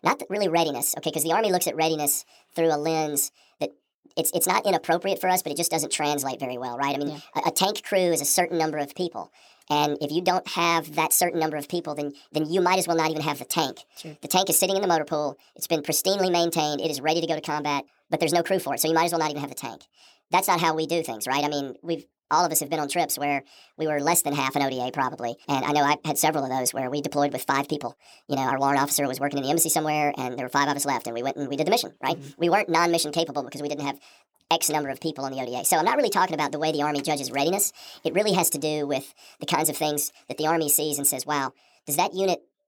not the really readiness. Okay, because the army looks at readiness through a lens that it's it's not inappropriate for us but it just doesn't translate very well right I mean yeah. a, a tank crew is a certain number of people and if you don't have that certain number of people then then you might as well not even have the tank sure. the tank is sitting in the motor pool it's been pristinely maintained it is ready to go to combat but there's no crew for it so you might as well not even have the tank that's not how we do things right I mean we've all of us have been on trips where we were less than half an ODA probably and I know I had several of those where we deployed with 5 people you know our warrant officer was working in the embassy somewhere and there were five of us left and we went and we did the mission right mm-hmm. we weren't non-mission capable because we didn't have x number of people on the ODA so I'm not really talking about the way the army judges readiness it really has to do with the kinds of things that the army sees and says wow does that unit